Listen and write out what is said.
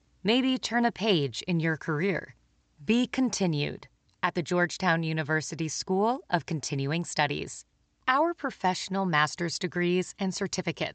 Maybe turn a page in your career? Be continued at the Georgetown University School of Continuing Studies. Our professional master's degrees and